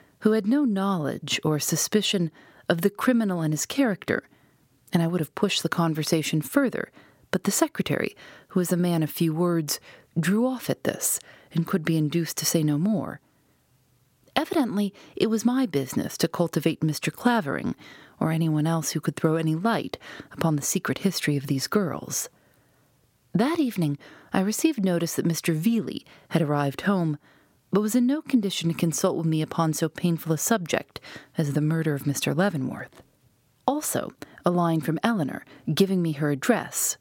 who had no knowledge or suspicion of the criminal and his character and I would have pushed the conversation further, but the secretary, who is a man of few words, drew off at this, and could be induced to say no more. Evidently, it was my business to cultivate Mr. Clavering or anyone else who could throw any light upon the secret history of these girls. That evening, I received notice that Mr. Veeley had arrived home, but was in no condition to consult with me upon so painful a subject as the murder of Mr. Leavenworth. Also a Line from Eleanor giving me her address,